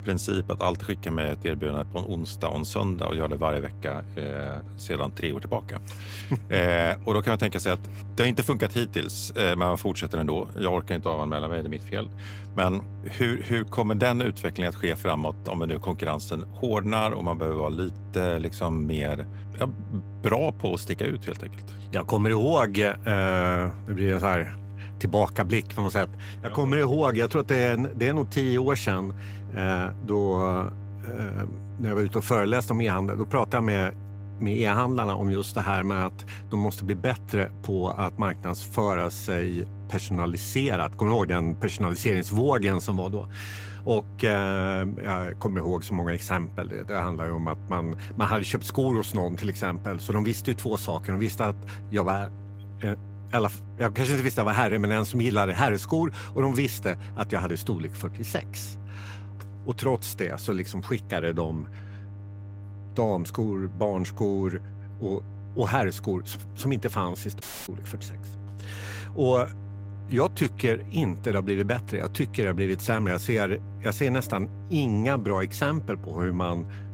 princip att alltid skicka mig ett erbjudande på en onsdag och en söndag och gör det varje vecka eh, sedan tre år tillbaka. Eh, och då kan man tänka sig att det har inte funkat hittills, eh, men man fortsätter ändå. Jag orkar inte avanmäla mig, det är mitt fel. Men hur, hur kommer den utvecklingen att ske framåt om nu konkurrensen hårdnar och man behöver vara lite liksom, mer ja, bra på att sticka ut helt enkelt? Jag kommer ihåg, eh, det blir så här tillbakablick på något sätt. Jag ja. kommer ihåg, jag tror att det är, det är nog tio år sedan, eh, då eh, när jag var ute och föreläste om e-handel, då pratade jag med, med e-handlarna om just det här med att de måste bli bättre på att marknadsföra sig personaliserat. Kom ihåg den personaliseringsvågen mm. som var då? Och eh, jag kommer ihåg så många exempel. Det, det handlar ju om att man, man hade köpt skor hos någon till exempel. Så de visste ju två saker. De visste att jag var eh, eller, jag kanske inte visste att jag var herre, men en som gillade herrskor och de visste att jag hade storlek 46. Och Trots det så liksom skickade de damskor, barnskor och, och herrskor som inte fanns i storlek 46. Och Jag tycker inte det har blivit bättre. Jag tycker det har blivit sämre. Jag ser, jag ser nästan inga bra exempel på hur man